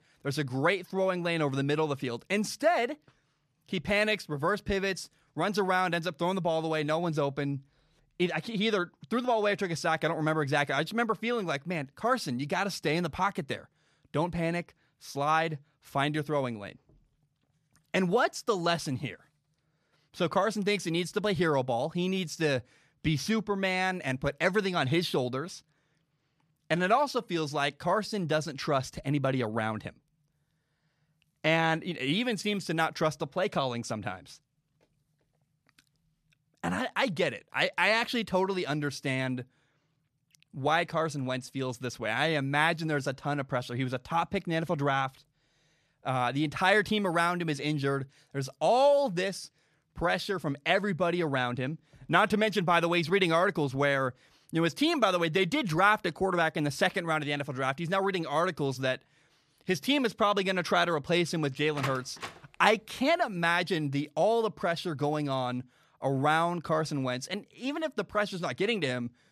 There's a great throwing lane over the middle of the field. Instead, he panics, reverse pivots, runs around, ends up throwing the ball away, no one's open. It, I can't, he either threw the ball away or took a sack. I don't remember exactly. I just remember feeling like, man, Carson, you got to stay in the pocket there. Don't panic. Slide. Find your throwing lane. And what's the lesson here? So Carson thinks he needs to play hero ball, he needs to be Superman and put everything on his shoulders. And it also feels like Carson doesn't trust anybody around him. And he even seems to not trust the play calling sometimes. And I, I get it. I, I actually totally understand why Carson Wentz feels this way. I imagine there's a ton of pressure. He was a top pick in the NFL draft. Uh, the entire team around him is injured. There's all this pressure from everybody around him. Not to mention, by the way, he's reading articles where, you know, his team, by the way, they did draft a quarterback in the second round of the NFL draft. He's now reading articles that his team is probably gonna try to replace him with Jalen Hurts. I can't imagine the all the pressure going on around Carson Wentz. And even if the pressure's not getting to him,